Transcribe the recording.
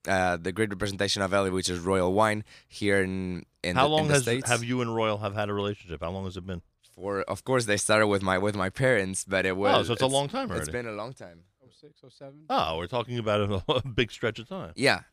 uh the great representation of L which is Royal Wine here in, in How the, long in the has States. have you and Royal have had a relationship? How long has it been? For of course they started with my with my parents, but it was wow, so it's, it's a long time it's, already. it's been a long time. Six or seven. Oh, we're talking about a big stretch of time. Yeah,